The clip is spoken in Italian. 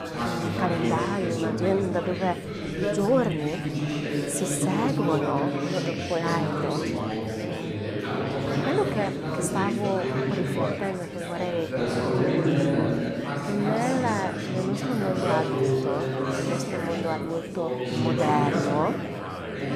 un calendario, un'agenda, dove i giorni si seguono uno dopo l'altro. Quello che, che stavo un po' riflettendo e che vorrei eh, dirti che nel, nel nostro mondo adulto, nel nostro mondo adulto moderno,